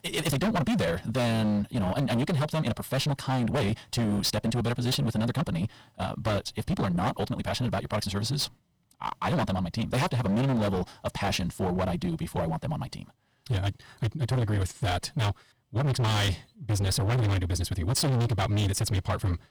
If if they don't want to be there, then, you know, and and you can help them in a professional kind way to step into a better position with another company. Uh, but if people are not ultimately passionate about your products and services, I, I don't want them on my team. They have to have a minimum level of passion for what I do before I want them on my team. Yeah, I, I I totally agree with that. Now, what makes my business, or why do they want to do business with me? What's so unique about me that sets me apart from?